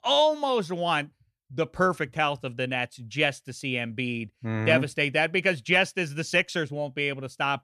almost want the perfect health of the Nets just to see Embiid Mm -hmm. devastate that, because just as the Sixers won't be able to stop